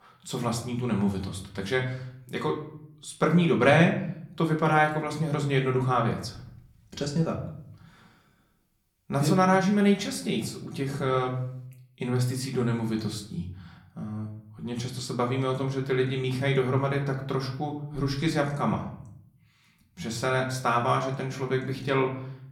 co vlastní tu nemovitost. Takže jako z první dobré to vypadá jako vlastně hrozně jednoduchá věc. Přesně tak. Na Vě- co narážíme nejčastěji u těch uh, investicí do nemovitostí? Uh, hodně často se bavíme o tom, že ty lidi míchají dohromady tak trošku hrušky s jabkama. Že se stává, že ten člověk by chtěl